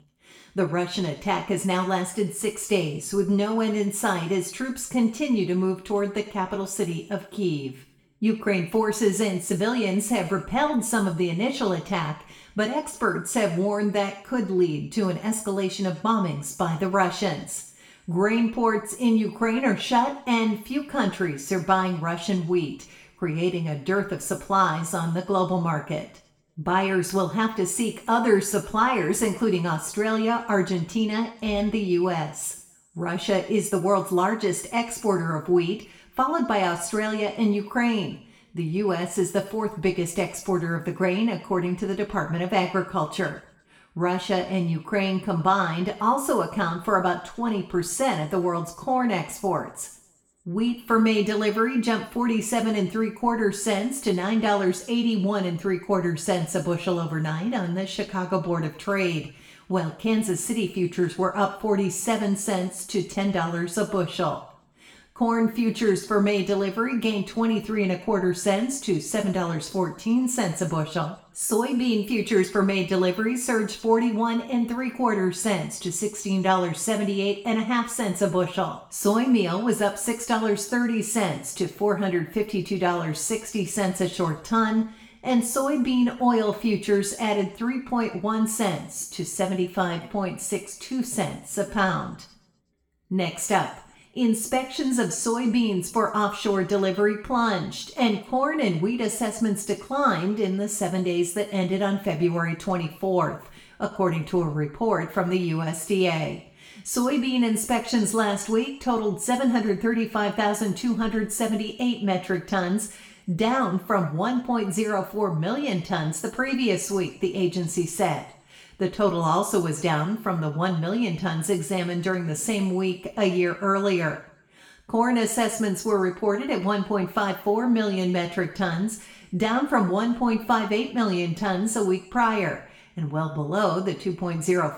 The Russian attack has now lasted six days, with no end in sight as troops continue to move toward the capital city of Kyiv. Ukraine forces and civilians have repelled some of the initial attack, but experts have warned that could lead to an escalation of bombings by the Russians. Grain ports in Ukraine are shut, and few countries are buying Russian wheat, creating a dearth of supplies on the global market. Buyers will have to seek other suppliers, including Australia, Argentina, and the U.S. Russia is the world's largest exporter of wheat, followed by Australia and Ukraine. The U.S. is the fourth biggest exporter of the grain, according to the Department of Agriculture. Russia and Ukraine combined also account for about 20% of the world's corn exports. Wheat for May delivery jumped forty seven and three cents to nine dollars eighty one and three cents a bushel overnight on the Chicago Board of Trade, while Kansas City futures were up forty seven cents to ten dollars a bushel. Corn futures for May delivery gained twenty three and a quarter cents to seven dollars fourteen cents a bushel. Soybean futures for May delivery surged 41 and three cents to $16.78 and a half cents a bushel. Soy meal was up $6.30 cents to $452.60 cents a short ton, and soybean oil futures added 3.1 cents to 75.62 cents a pound. Next up. Inspections of soybeans for offshore delivery plunged, and corn and wheat assessments declined in the seven days that ended on February 24th, according to a report from the USDA. Soybean inspections last week totaled 735,278 metric tons, down from 1.04 million tons the previous week, the agency said. The total also was down from the 1 million tons examined during the same week a year earlier. Corn assessments were reported at 1.54 million metric tons, down from 1.58 million tons a week prior, and well below the